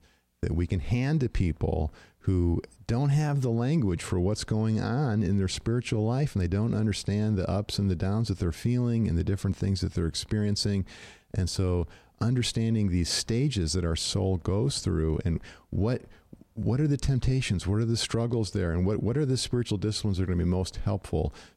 that we can hand to people who don't have the language for what's going on in their spiritual life and they don't understand the ups and the downs that they're feeling and the different things that they're experiencing. And so understanding these stages that our soul goes through and what what are the temptations? what are the struggles there and what, what are the spiritual disciplines that are going to be most helpful